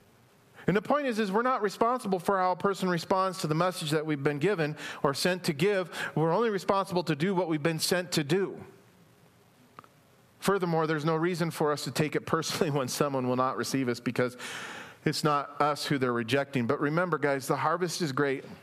and the point is, is we're not responsible for how a person responds to the message that we've been given or sent to give. we're only responsible to do what we've been sent to do. furthermore, there's no reason for us to take it personally when someone will not receive us because it's not us who they're rejecting. but remember, guys, the harvest is great.